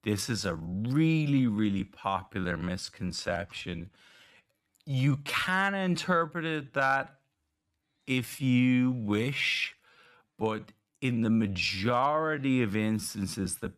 This is a really, really popular misconception. You can interpret it that if you wish but in the majority of instances that